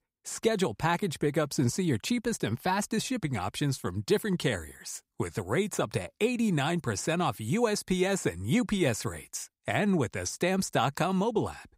Schedule package pickups and see your cheapest and fastest shipping options from different carriers, with rates up to 89% off USPS and UPS rates. And with the Stamps.com mobile app,